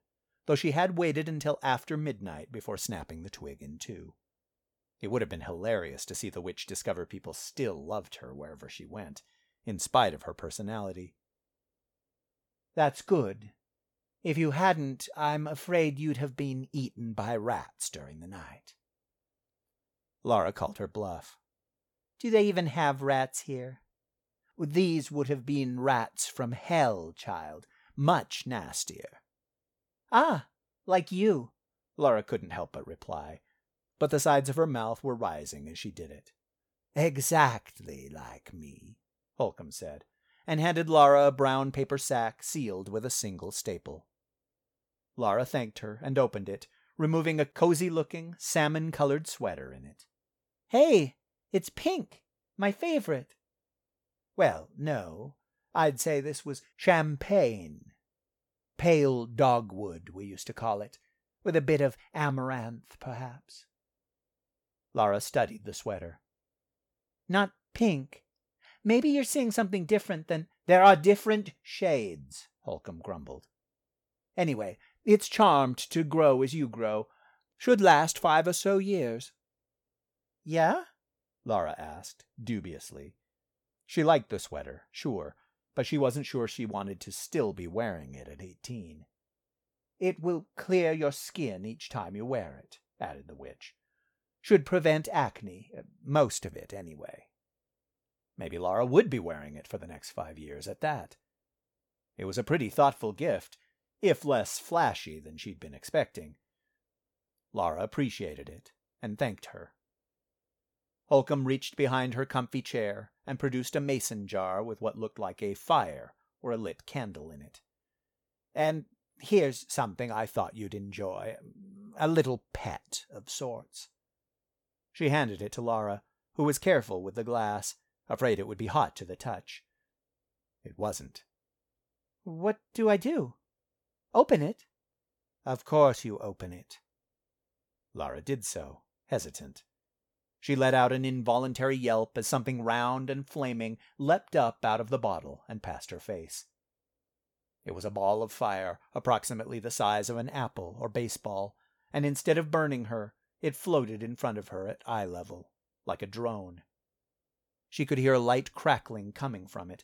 Though she had waited until after midnight before snapping the twig in two. It would have been hilarious to see the witch discover people still loved her wherever she went, in spite of her personality. That's good. If you hadn't, I'm afraid you'd have been eaten by rats during the night. Laura called her bluff. Do they even have rats here? These would have been rats from hell, child, much nastier. Ah, like you, Laura couldn't help but reply, but the sides of her mouth were rising as she did it. Exactly like me, Holcomb said, and handed Laura a brown paper sack sealed with a single staple. Laura thanked her and opened it, removing a cozy looking, salmon colored sweater in it. Hey, it's pink, my favorite. Well, no, I'd say this was champagne. Pale dogwood, we used to call it, with a bit of amaranth, perhaps. Laura studied the sweater. Not pink. Maybe you're seeing something different than. There are different shades, Holcomb grumbled. Anyway, it's charmed to grow as you grow. Should last five or so years. Yeah? Laura asked, dubiously. She liked the sweater, sure but she wasn't sure she wanted to still be wearing it at 18 it will clear your skin each time you wear it added the witch should prevent acne most of it anyway maybe laura would be wearing it for the next 5 years at that it was a pretty thoughtful gift if less flashy than she'd been expecting laura appreciated it and thanked her Holcomb reached behind her comfy chair and produced a mason jar with what looked like a fire or a lit candle in it. And here's something I thought you'd enjoy. A little pet of sorts. She handed it to Laura, who was careful with the glass, afraid it would be hot to the touch. It wasn't. What do I do? Open it? Of course you open it. Laura did so, hesitant. She let out an involuntary yelp as something round and flaming leapt up out of the bottle and passed her face. It was a ball of fire, approximately the size of an apple or baseball, and instead of burning her, it floated in front of her at eye level, like a drone. She could hear a light crackling coming from it,